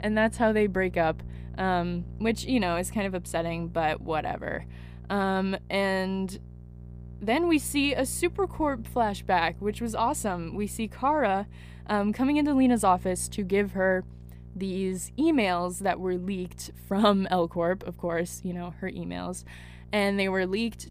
and that's how they break up. Um, which, you know, is kind of upsetting, but whatever. Um, and then we see a Supercorp flashback, which was awesome. We see Kara um coming into Lena's office to give her these emails that were leaked from lcorp Corp, of course, you know, her emails, and they were leaked